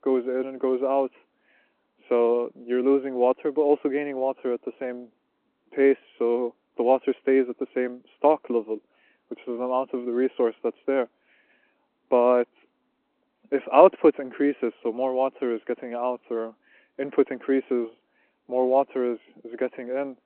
goes in and goes out so you're losing water but also gaining water at the same pace so the water stays at the same stock level which is an amount of the resource that's there but if output increases, so more water is getting out, or input increases, more water is, is getting in,